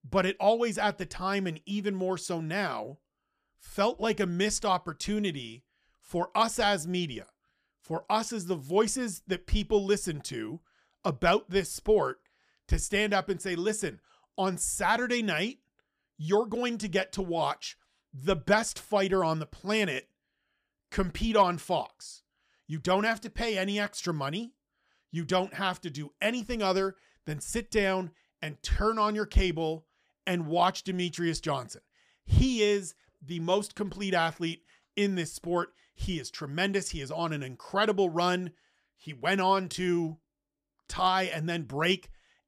But it always, at the time, and even more so now, felt like a missed opportunity for us as media, for us as the voices that people listen to about this sport, to stand up and say, listen, on Saturday night, you're going to get to watch the best fighter on the planet compete on Fox. You don't have to pay any extra money. You don't have to do anything other than sit down and turn on your cable and watch Demetrius Johnson. He is the most complete athlete in this sport. He is tremendous. He is on an incredible run. He went on to tie and then break